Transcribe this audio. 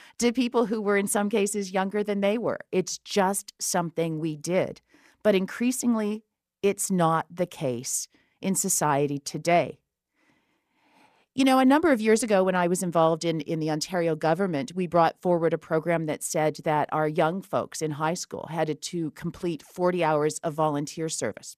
to people who were in some cases younger than they were. It's just something we did. But increasingly, it's not the case in society today. You know, a number of years ago, when I was involved in, in the Ontario government, we brought forward a program that said that our young folks in high school had to complete 40 hours of volunteer service.